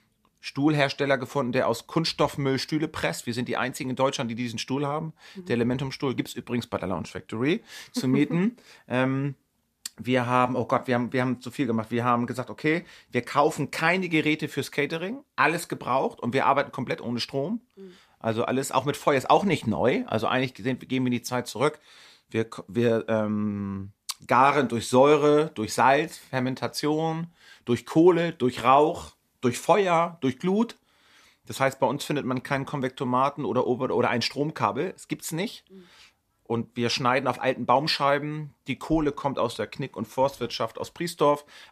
Stuhlhersteller gefunden, der aus Kunststoffmüllstühle presst. Wir sind die einzigen in Deutschland, die diesen Stuhl haben. Mhm. Der Elementumstuhl gibt es übrigens bei der Lounge Factory zu mieten. ähm, wir haben, oh Gott, wir haben, wir haben zu viel gemacht. Wir haben gesagt, okay, wir kaufen keine Geräte fürs Catering, alles gebraucht und wir arbeiten komplett ohne Strom. Mhm. Also alles auch mit Feuer ist auch nicht neu. Also eigentlich gehen wir die Zeit zurück. Wir, wir ähm, garen durch Säure, durch Salz, Fermentation, durch Kohle, durch Rauch, durch Feuer, durch Glut. Das heißt, bei uns findet man keinen Konvektomaten oder, Ober- oder ein Stromkabel. Es gibt's nicht. Und wir schneiden auf alten Baumscheiben. Die Kohle kommt aus der Knick- und Forstwirtschaft aus Priestdorf.